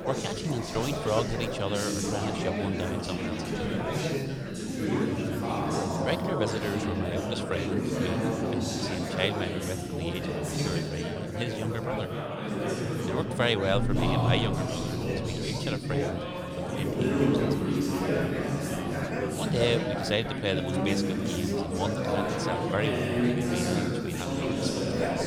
or catching and throwing frogs at each other, or trying to shove one down someone else's jumper. Regular visitors were my oldest friend, who had been to the same childminder with from the age of about two or three, and his younger brother. It worked very well for me and my younger brother as we each had a friend, and picking teams was easy. One day we decided to play the most basic of games and one that lent itself very well to the arena in which we had at our disposal